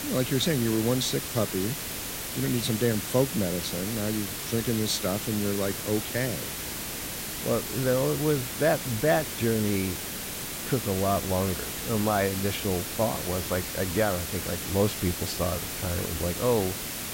you know, like you were saying, you were one sick puppy. You don't need some damn folk medicine. Now you're drinking this stuff and you're like, okay. Well, you no, know, it was that that journey took a lot longer. You know, my initial thought was like, again, I think like most people saw at the time, it was like, oh,